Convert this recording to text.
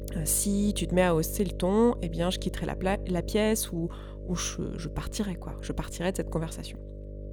si tu te mets à hausser le ton, et eh bien je quitterai la, pla- la pièce ou où, où je, je partirai. Quoi. Je partirai de cette conversation.